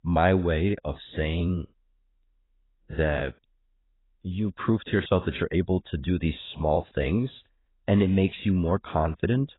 My way of saying that you prove to yourself that you're able to do these small things and it makes you more confident